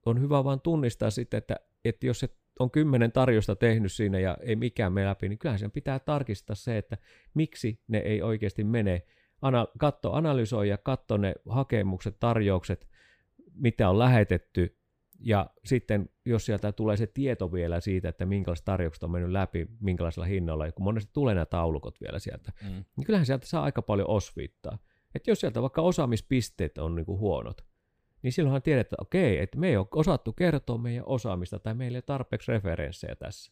on hyvä vaan tunnistaa sitten, että, et jos se on kymmenen tarjosta tehnyt siinä ja ei mikään mene läpi, niin kyllähän sen pitää tarkistaa se, että miksi ne ei oikeasti mene. Ana, katso, analysoi ja katso ne hakemukset, tarjoukset, mitä on lähetetty. Ja sitten jos sieltä tulee se tieto vielä siitä, että minkälaiset tarjoukset on mennyt läpi, minkälaisella hinnalla, kun monesti tulee nämä taulukot vielä sieltä, mm. niin kyllähän sieltä saa aika paljon osviittaa. Että jos sieltä vaikka osaamispisteet on niinku huonot, niin silloinhan tiedetään, että okei, okay, että me ei ole osattu kertoa meidän osaamista tai meillä ei tarpeeksi referenssejä tässä.